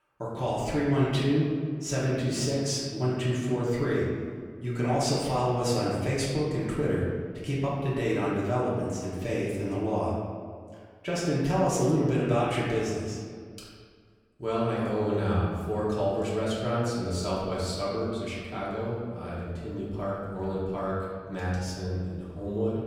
or call 312 726 1243. You can also follow us on Facebook and Twitter to keep up to date on developments in faith and the law. Justin, tell us a little bit about your business. Well, I own uh, four Culver's restaurants in the southwest suburbs of Chicago, uh, in Tinley Park, Orlid Park mattison and homewood